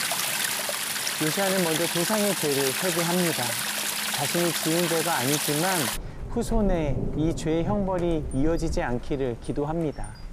요시아는 먼저 조상의 죄를 회개합니다. 자신이 지은 죄가 아니지만 후손의 이 죄의 형벌이 이어지지 않기를 기도합니다.